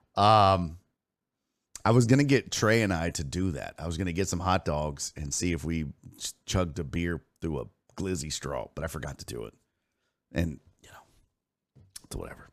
Um, I was gonna get Trey and I to do that. I was gonna get some hot dogs and see if we chugged a beer through a glizzy straw, but I forgot to do it." and you know it's so whatever